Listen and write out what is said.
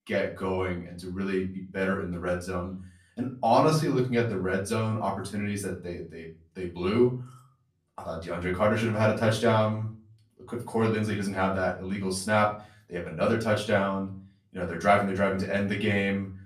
get going and to really be better in the red zone. And honestly, looking at the red zone opportunities that they they they blew, I thought DeAndre Carter should have had a touchdown. Equipped Corey Lindsley doesn't have that illegal snap. They have another touchdown. You know they're driving. They're driving to end the game